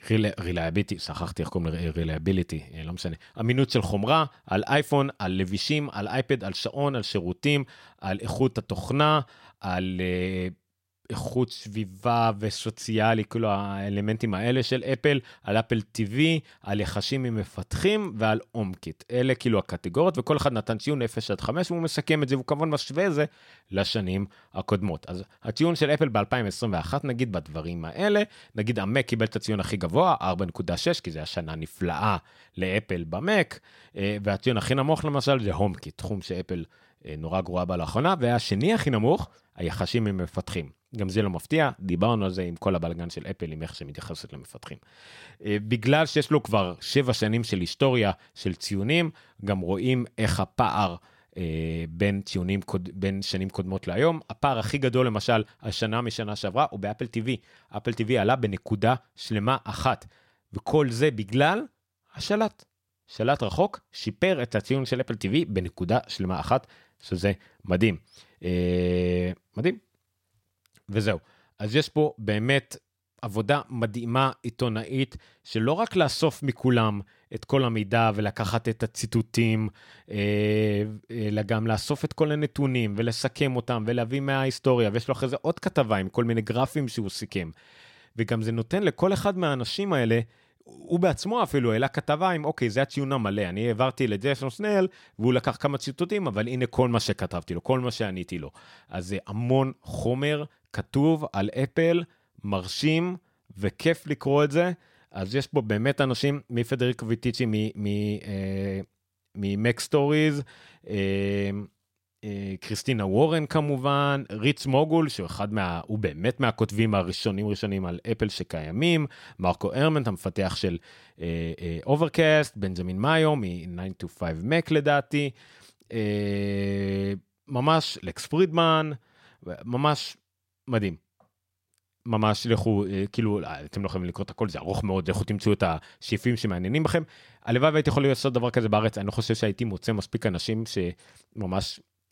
רילייביליטי eh, שכחתי איך קוראים לרילייביליטי לא משנה אמינות של חומרה על אייפון על לבישים על אייפד על שעון על שירותים על איכות התוכנה על. Eh, איכות שביבה וסוציאלי כאילו האלמנטים האלה של אפל על אפל טבעי על יחשים עם מפתחים ועל עומקית אלה כאילו הקטגוריות וכל אחד נתן ציון 0 עד 5 והוא מסכם את זה וכמובן משווה את זה לשנים הקודמות אז הציון של אפל ב-2021 נגיד בדברים האלה נגיד המק קיבל את הציון הכי גבוה 4.6 כי זה השנה נפלאה, לאפל במק והציון הכי נמוך למשל זה הומקית תחום שאפל נורא גרועה בה לאחרונה והשני הכי נמוך. היחשים עם מפתחים, גם זה לא מפתיע, דיברנו על זה עם כל הבלגן של אפל עם איך שהיא מתייחסת למפתחים. בגלל שיש לו כבר 7 שנים של היסטוריה, של ציונים, גם רואים איך הפער אה, בין, ציונים, בין שנים קודמות להיום. הפער הכי גדול, למשל, השנה משנה שעברה הוא באפל TV. אפל TV עלה בנקודה שלמה אחת, וכל זה בגלל השלט. שלט רחוק שיפר את הציון של אפל טבעי בנקודה שלמה אחת שזה מדהים אה, מדהים וזהו אז יש פה באמת עבודה מדהימה עיתונאית שלא רק לאסוף מכולם את כל המידע ולקחת את הציטוטים אה, אלא גם לאסוף את כל הנתונים ולסכם אותם ולהביא מההיסטוריה ויש לו אחרי זה עוד כתבה עם כל מיני גרפים שהוא סיכם וגם זה נותן לכל אחד מהאנשים האלה. הוא בעצמו אפילו העלה כתבה עם אוקיי okay, זה היה ציונה מלא אני העברתי לדייסנוס סנאל, והוא לקח כמה ציטוטים אבל הנה כל מה שכתבתי לו כל מה שעניתי לו. אז זה המון חומר כתוב על אפל מרשים וכיף לקרוא את זה אז יש פה באמת אנשים מפדריק ויטיצ'י מ מ מ מ מ מי מקסטוריז. קריסטינה וורן כמובן, ריץ מוגול שהוא אחד מה.. הוא באמת מהכותבים הראשונים ראשונים על אפל שקיימים, מרקו ארמנט המפתח של אוברקאסט, אה, אה, בנזמין מאיו מ-9 to 5 מק לדעתי, אה, ממש לקס פרידמן, ו- ממש מדהים. ממש לכו אה, כאילו אה, אתם לא יכולים לקרוא את הכל זה ארוך מאוד לכו תמצאו את השאיפים שמעניינים בכם. הלוואי והייתי יכול לעשות דבר כזה בארץ אני לא חושב שהייתי מוצא מספיק אנשים שממש.